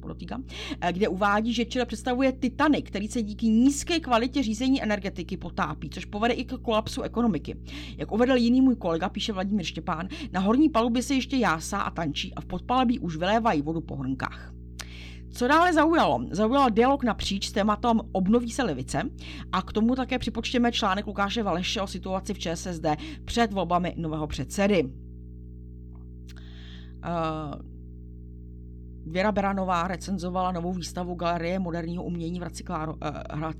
podotýka, kde uvádí, že čile představuje Titanic, který se díky nízké kvalitě řízení energetiky potápí, což povede i k kolapsu ekonomiky. Jak uvedl jiný můj kolega, píše Vladimír Štěpán, na horní palubě si ještě jásá a tančí a v podpalabí už vylévají vodu po hrnkách. Co dále zaujalo? Zaujal dialog napříč s tématem obnoví se Levice a k tomu také připočtěme článek Lukáše Valeše o situaci v ČSSD před volbami nového předsedy. Uh, Věra Beranová recenzovala novou výstavu Galerie moderního umění v